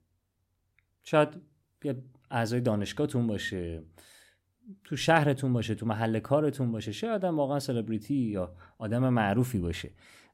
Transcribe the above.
شاید اعضای دانشگاهتون باشه تو شهرتون باشه تو محل کارتون باشه شاید آدم واقعا سلبریتی یا آدم معروفی باشه